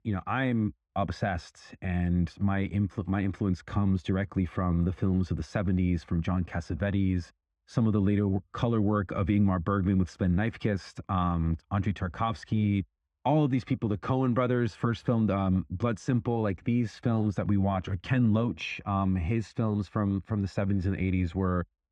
you know, I'm obsessed, and my influence my influence comes directly from the films of the '70s, from John Cassavetes, some of the later work, color work of Ingmar Bergman with Sven Nykvist, um, Andre Tarkovsky. All of these people, the Cohen brothers first filmed um, Blood Simple, like these films that we watch, or Ken Loach, um, his films from, from the 70s and 80s were